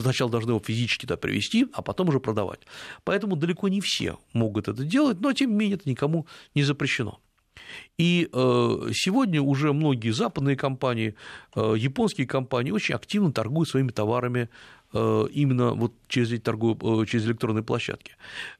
сначала должны его физически привести, а потом уже продавать. Поэтому далеко не все могут это делать, но тем не менее это никому не запрещено. И сегодня уже многие западные компании, японские компании очень активно торгуют своими товарами. Именно вот через торговые через электронные площадки.